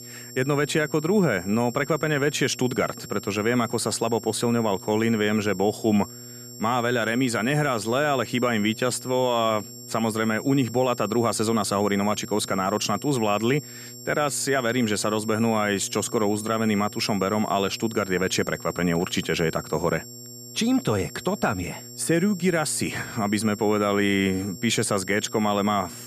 Jedno väčšie ako druhé, no prekvapenie väčšie Stuttgart, pretože viem, ako sa slabo posilňoval Kolín, viem, že Bochum má veľa remíza, nehrá zle, ale chýba im víťazstvo a samozrejme u nich bola tá druhá sezóna, sa hovorí, Nováčikovská náročná, tu zvládli. Teraz ja verím, že sa rozbehnú aj s čoskoro uzdraveným matušom Berom, ale Stuttgart je väčšie prekvapenie určite, že je takto hore. Čím to je? Kto tam je? Serugi Rassi, aby sme povedali, píše sa s G, ale má